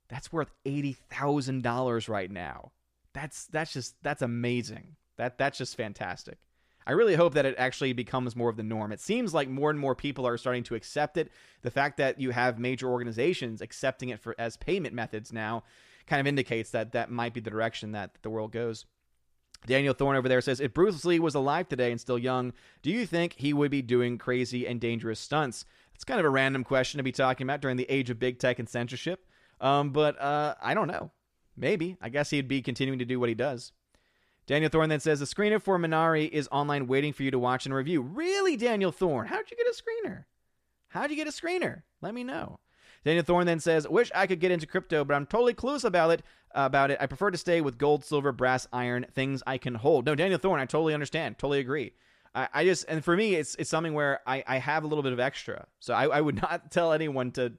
that's worth $80,000 right now that's that's just that's amazing that that's just fantastic I really hope that it actually becomes more of the norm. It seems like more and more people are starting to accept it. The fact that you have major organizations accepting it for as payment methods now kind of indicates that that might be the direction that the world goes. Daniel Thorne over there says If Bruce Lee was alive today and still young, do you think he would be doing crazy and dangerous stunts? It's kind of a random question to be talking about during the age of big tech and censorship. Um, but uh, I don't know. Maybe. I guess he'd be continuing to do what he does. Daniel Thorne then says, the screener for Minari is online waiting for you to watch and review. Really, Daniel Thorne? How'd you get a screener? How'd you get a screener? Let me know. Daniel Thorne then says, Wish I could get into crypto, but I'm totally clueless about it about it. I prefer to stay with gold, silver, brass, iron, things I can hold. No, Daniel Thorne, I totally understand. Totally agree. I, I just and for me, it's it's something where I, I have a little bit of extra. So I, I would not tell anyone to